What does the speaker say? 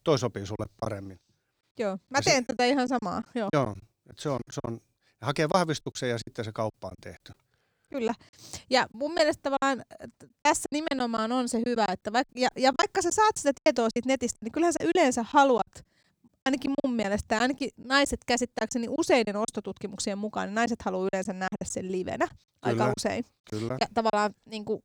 toi sopii sulle paremmin. Joo, mä teen se, tätä ihan samaa. Joo, joo. että se on, se on. Ja hakee vahvistuksen ja sitten se kauppa on tehty. Kyllä, ja mun mielestä tavallaan tässä nimenomaan on se hyvä, että vaikka, ja, ja vaikka sä saat sitä tietoa siitä netistä, niin kyllähän sä yleensä haluat, ainakin mun mielestä, ainakin naiset käsittääkseni useiden ostotutkimuksien mukaan, niin naiset haluaa yleensä nähdä sen livenä kyllä, aika usein. Kyllä, Ja tavallaan niin kuin